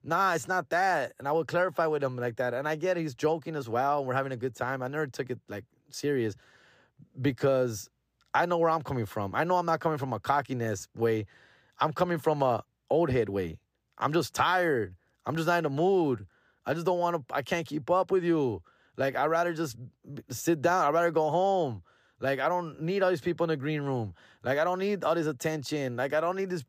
nah, it's not that. And I would clarify with him like that. And I get it. he's joking as well. We're having a good time. I never took it like serious because I know where I'm coming from. I know I'm not coming from a cockiness way. I'm coming from a old head way. I'm just tired. I'm just not in the mood. I just don't want to. I can't keep up with you. Like I would rather just sit down. I would rather go home. Like I don't need all these people in the green room. Like I don't need all this attention. Like I don't need this